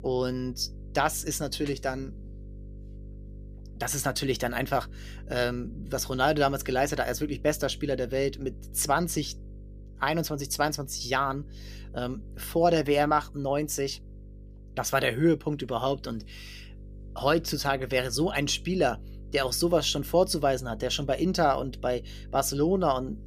Und das ist natürlich dann, das ist natürlich dann einfach, ähm, was Ronaldo damals geleistet hat. Er ist wirklich bester Spieler der Welt mit 20, 21, 22 Jahren ähm, vor der WM 90. Das war der Höhepunkt überhaupt. Und heutzutage wäre so ein Spieler, der auch sowas schon vorzuweisen hat, der schon bei Inter und bei Barcelona und